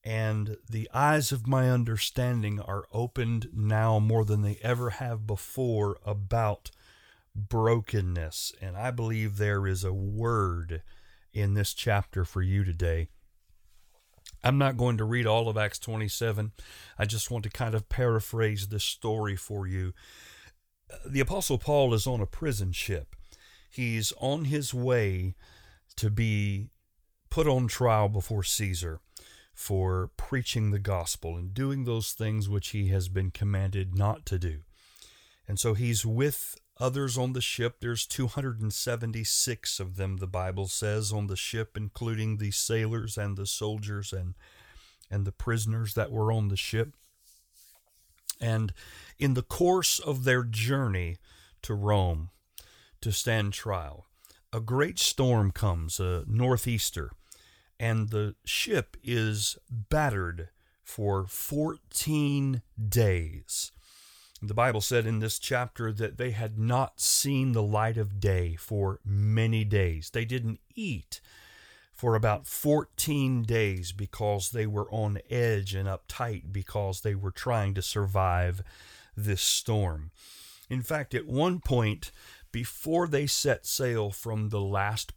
and the eyes of my understanding are opened now more than they ever have before about brokenness. and i believe there is a word in this chapter for you today. i'm not going to read all of acts 27. i just want to kind of paraphrase this story for you the apostle paul is on a prison ship he's on his way to be put on trial before caesar for preaching the gospel and doing those things which he has been commanded not to do and so he's with others on the ship there's 276 of them the bible says on the ship including the sailors and the soldiers and and the prisoners that were on the ship and in the course of their journey to Rome to stand trial, a great storm comes, a northeaster, and the ship is battered for 14 days. The Bible said in this chapter that they had not seen the light of day for many days, they didn't eat. For about 14 days, because they were on edge and uptight because they were trying to survive this storm. In fact, at one point, before they set sail from the last